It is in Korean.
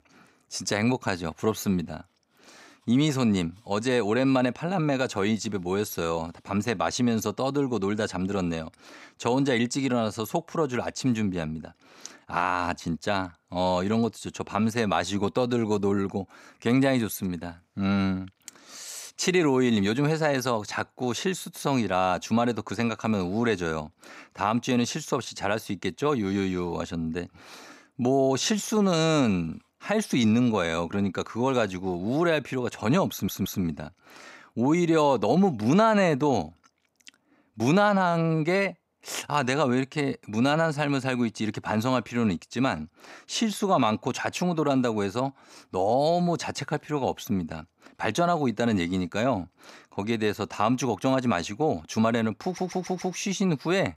진짜 행복하죠. 부럽습니다. 이미소님, 어제 오랜만에 팔남매가 저희 집에 모였어요. 밤새 마시면서 떠들고 놀다 잠들었네요. 저 혼자 일찍 일어나서 속 풀어줄 아침 준비합니다. 아, 진짜. 어, 이런 것도 좋죠. 밤새 마시고 떠들고 놀고 굉장히 좋습니다. 음. 7일 5일님, 요즘 회사에서 자꾸 실수투성이라 주말에도 그 생각하면 우울해져요. 다음 주에는 실수 없이 잘할 수 있겠죠? 유유유 하셨는데 뭐 실수는 할수 있는 거예요. 그러니까 그걸 가지고 우울해 할 필요가 전혀 없습니다. 오히려 너무 무난해도 무난한 게아 내가 왜 이렇게 무난한 삶을 살고 있지 이렇게 반성할 필요는 있지만 실수가 많고 좌충우돌한다고 해서 너무 자책할 필요가 없습니다 발전하고 있다는 얘기니까요 거기에 대해서 다음 주 걱정하지 마시고 주말에는 푹 쉬신 후에